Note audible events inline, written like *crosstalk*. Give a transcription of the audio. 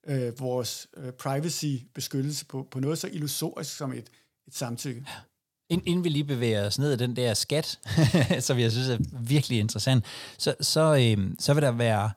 øh, vores øh, privacy beskyttelse på, på noget så illusorisk som et, et samtykke. Inden vi lige bevæger os ned i den der skat, *laughs* som jeg synes er virkelig interessant, så, så, øh, så, vil der være,